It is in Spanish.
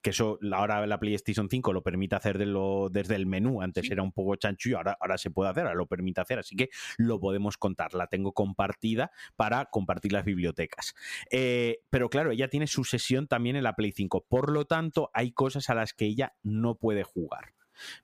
que eso, ahora la PlayStation 5 lo permite hacer de lo desde el menú. Antes sí. era un poco chanchullo, ahora, ahora se puede hacer, ahora lo permite hacer, así que lo podemos contar, la tengo compartida para compartir las bibliotecas. Eh, pero claro, ella tiene su sesión también en la Play 5, por lo tanto, hay cosas a las que ella no puede jugar.